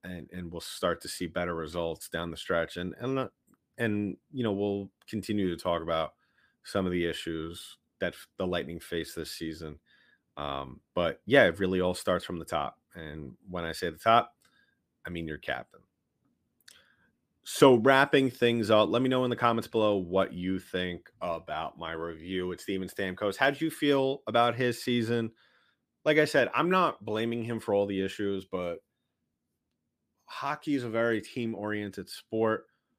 and, and we'll start to see better results down the stretch. And and and you know, we'll continue to talk about some of the issues that the Lightning face this season. Um, but yeah, it really all starts from the top. And when I say the top, I mean your captain. So, wrapping things up, let me know in the comments below what you think about my review with Steven Stamkos. How'd you feel about his season? Like I said, I'm not blaming him for all the issues, but hockey is a very team-oriented sport.